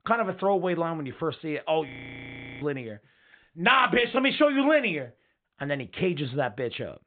kind of a throwaway line when you first see it oh your linear nah bitch let me show you linear and then he cages that bitch up